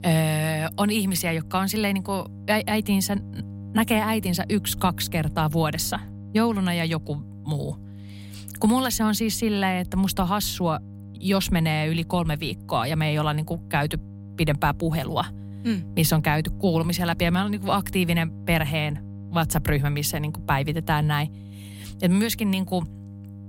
öö, on ihmisiä, jotka on silleen niin kun äitinsä, näkee äitinsä yksi-kaksi kertaa vuodessa. Jouluna ja joku muu. Kun mulle se on siis silleen, niin, että musta on hassua, jos menee yli kolme viikkoa. Ja me ei olla niin käyty pidempää puhelua, missä on käyty kuulumisia läpi. Ja me niin aktiivinen perheen WhatsApp-ryhmä, missä niin päivitetään näin. Ja myöskin niin kun,